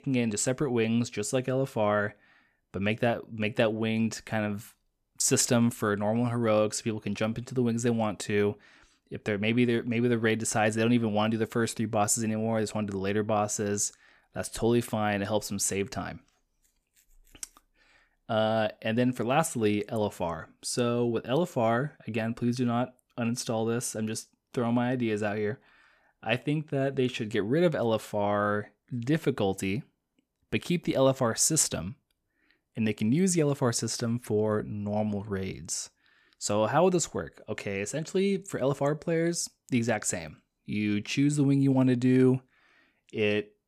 it into separate wings, just like LFR, but make that make that winged kind of system for normal heroic, so people can jump into the wings they want to. If they're, Maybe they're, maybe the raid decides they don't even want to do the first three bosses anymore. They just want to do the later bosses. That's totally fine. It helps them save time. Uh, and then, for lastly, LFR. So, with LFR, again, please do not uninstall this. I'm just throwing my ideas out here. I think that they should get rid of LFR difficulty, but keep the LFR system. And they can use the LFR system for normal raids. So how would this work? Okay, essentially for LFR players, the exact same. You choose the wing you want to do. It